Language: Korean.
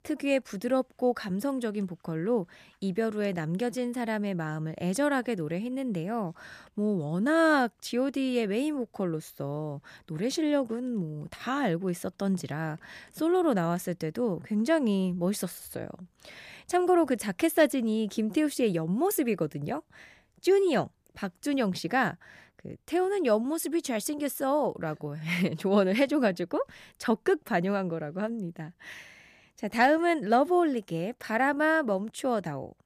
특유의 부드럽고 감성적인 보컬로 이별 후에 남겨진 사람의 마음을 애절하게 노래했는데요. 뭐, 워낙 GOD의 메인 보컬로서 노래 실력은 뭐, 다 알고 있었던지라 솔로로 나왔을 때도 굉장히 멋있었어요. 참고로 그 자켓 사진이 김태우 씨의 옆모습이거든요. 쯔니어, 박준영 씨가 그, 태우는 옆모습이 잘생겼어. 라고 조언을 해줘가지고 적극 반영한 거라고 합니다. 자, 다음은 러브홀릭의 바람아 멈추어다오.